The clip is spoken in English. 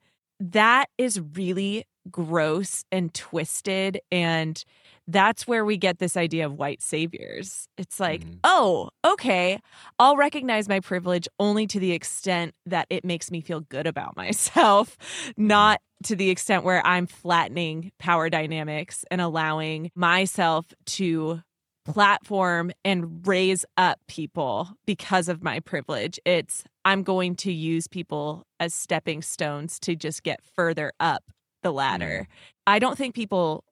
That is really gross and twisted and. That's where we get this idea of white saviors. It's like, mm-hmm. oh, okay, I'll recognize my privilege only to the extent that it makes me feel good about myself, not to the extent where I'm flattening power dynamics and allowing myself to platform and raise up people because of my privilege. It's, I'm going to use people as stepping stones to just get further up the ladder. Mm-hmm. I don't think people